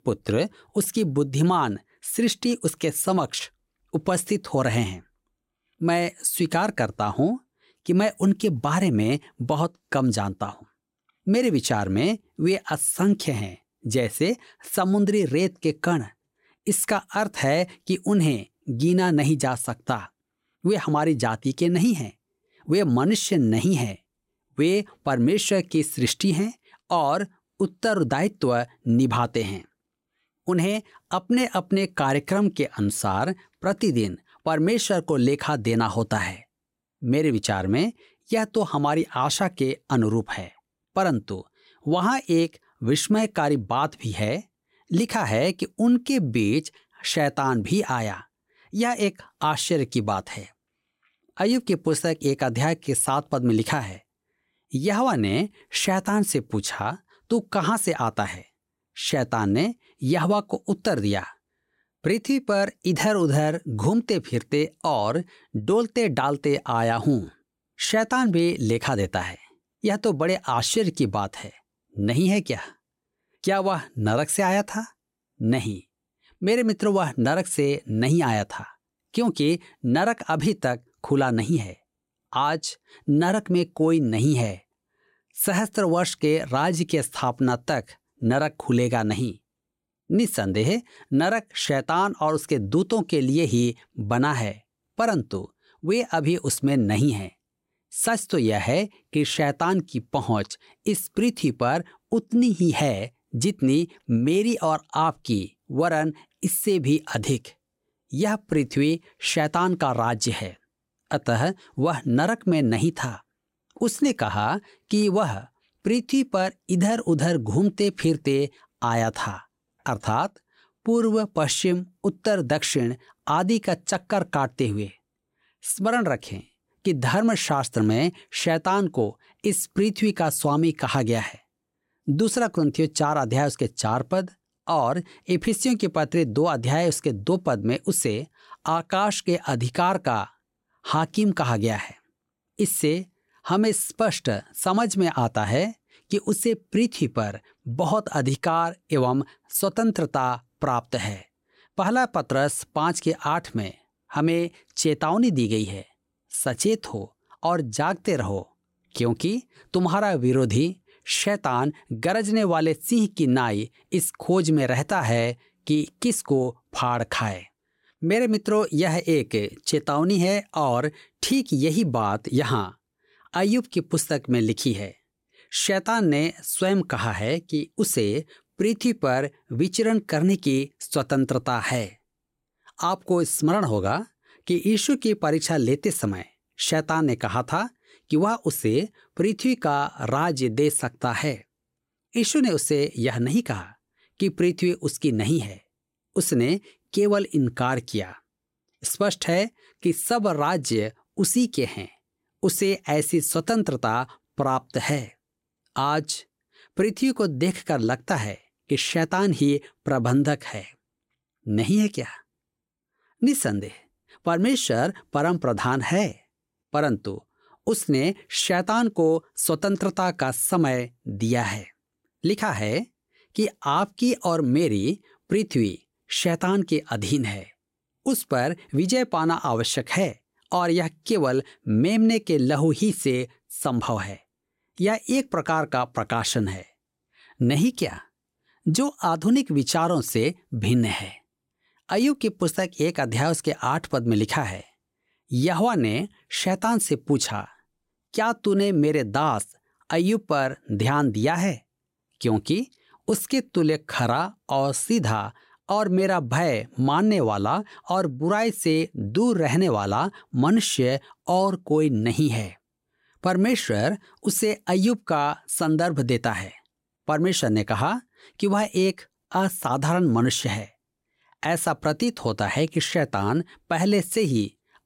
पुत्र उसकी बुद्धिमान सृष्टि उसके समक्ष उपस्थित हो रहे हैं मैं स्वीकार करता हूं कि मैं उनके बारे में बहुत कम जानता हूं मेरे विचार में वे असंख्य हैं जैसे समुद्री रेत के कण इसका अर्थ है कि उन्हें गीना नहीं जा सकता वे हमारी जाति के नहीं हैं वे मनुष्य नहीं हैं वे परमेश्वर की सृष्टि हैं और उत्तरदायित्व निभाते हैं उन्हें अपने अपने कार्यक्रम के अनुसार प्रतिदिन परमेश्वर को लेखा देना होता है मेरे विचार में यह तो हमारी आशा के अनुरूप है परंतु वहां एक विस्मयकारी बात भी है लिखा है कि उनके बीच शैतान भी आया यह एक आश्चर्य की बात है अयु के पुस्तक एक अध्याय के साथ पद में लिखा है यहवा ने शैतान से पूछा तू कहा से आता है शैतान ने यहवा को उत्तर दिया पृथ्वी पर इधर उधर घूमते फिरते और डोलते डालते आया हूं शैतान भी लेखा देता है यह तो बड़े आश्चर्य की बात है नहीं है क्या क्या वह नरक से आया था नहीं मेरे मित्रों वह नरक से नहीं आया था क्योंकि नरक अभी तक खुला नहीं है आज नरक में कोई नहीं है सहस्त्र वर्ष के राज्य की स्थापना तक नरक खुलेगा नहीं निसंदेह नरक शैतान और उसके दूतों के लिए ही बना है परंतु वे अभी उसमें नहीं है सच तो यह है कि शैतान की पहुंच इस पृथ्वी पर उतनी ही है जितनी मेरी और आपकी वरन इससे भी अधिक यह पृथ्वी शैतान का राज्य है अतः वह नरक में नहीं था उसने कहा कि वह पृथ्वी पर इधर उधर घूमते फिरते आया था अर्थात पूर्व पश्चिम उत्तर दक्षिण आदि का चक्कर काटते हुए स्मरण रखें कि धर्मशास्त्र में शैतान को इस पृथ्वी का स्वामी कहा गया है दूसरा ग्रंथियो चार अध्याय उसके चार पद और इतरे दो अध्याय उसके दो पद में उसे आकाश के अधिकार का हाकिम कहा गया है इससे हमें स्पष्ट समझ में आता है कि उसे पृथ्वी पर बहुत अधिकार एवं स्वतंत्रता प्राप्त है पहला पत्रस पाँच के आठ में हमें चेतावनी दी गई है सचेत हो और जागते रहो क्योंकि तुम्हारा विरोधी शैतान गरजने वाले सिंह की नाई इस खोज में रहता है कि किसको फाड़ खाए मेरे मित्रों यह एक चेतावनी है और ठीक यही बात यहाँ अयुब की पुस्तक में लिखी है शैतान ने स्वयं कहा है कि उसे पृथ्वी पर विचरण करने की स्वतंत्रता है आपको स्मरण होगा कि यीशु की परीक्षा लेते समय शैतान ने कहा था कि वह उसे पृथ्वी का राज्य दे सकता है यीशु ने उसे यह नहीं कहा कि पृथ्वी उसकी नहीं है उसने केवल इनकार किया स्पष्ट है कि सब राज्य उसी के हैं उसे ऐसी स्वतंत्रता प्राप्त है आज पृथ्वी को देखकर लगता है कि शैतान ही प्रबंधक है नहीं है क्या निसंदेह परमेश्वर परम प्रधान है परंतु उसने शैतान को स्वतंत्रता का समय दिया है लिखा है कि आपकी और मेरी पृथ्वी शैतान के अधीन है उस पर विजय पाना आवश्यक है और यह केवल मेमने के लहू ही से संभव है यह एक प्रकार का प्रकाशन है नहीं क्या जो आधुनिक विचारों से भिन्न है आयु की पुस्तक एक अध्याय के आठ पद में लिखा है यहवा ने शैतान से पूछा क्या तूने मेरे दास अयु पर ध्यान दिया है क्योंकि उसके तुले खरा और सीधा और मेरा भय मानने वाला और बुराई से दूर रहने वाला मनुष्य और कोई नहीं है परमेश्वर उसे अयुब का संदर्भ देता है परमेश्वर ने कहा कि वह एक असाधारण मनुष्य है ऐसा प्रतीत होता है कि शैतान पहले से ही